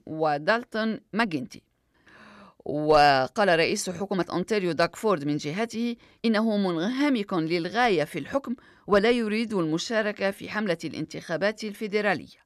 ودالتون ماجنتي وقال رئيس حكومة أونتاريو داكفورد من جهته إنه منهمك للغاية في الحكم ولا يريد المشاركة في حملة الانتخابات الفيدرالية،